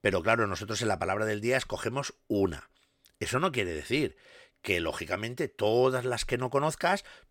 pero claro, nosotros en la palabra del día escogemos una. Eso no quiere decir que lógicamente todas las que no conozcas,